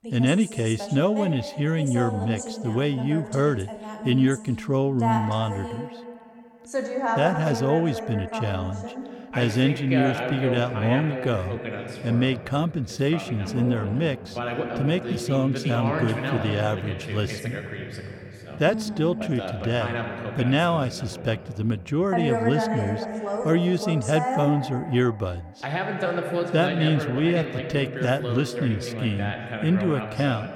In any case, no one is hearing your mix the way you heard it in your control room monitors. That has always been a challenge, as engineers figured out long ago and made compensations in their mix to make the song sound good for the average listener. That's still true today, but now I suspect that the majority of listeners are using headphones or earbuds. That means we have to take that listening scheme into account